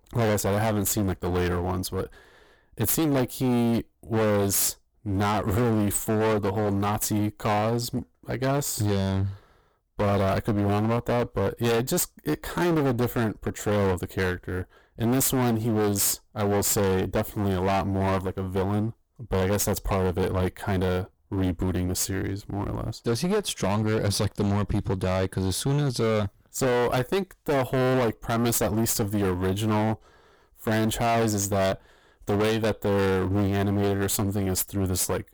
Like I said, I haven't seen like the later ones, but it seemed like he was not really for the whole Nazi cause. I guess. Yeah but uh, i could be wrong about that but yeah it just it kind of a different portrayal of the character in this one he was i will say definitely a lot more of like a villain but i guess that's part of it like kind of rebooting the series more or less does he get stronger as like the more people die because as soon as uh so i think the whole like premise at least of the original franchise is that the way that they're reanimated or something is through this